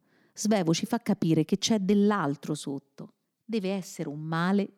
Svevo ci fa capire che c'è dell'altro sotto. Deve essere un male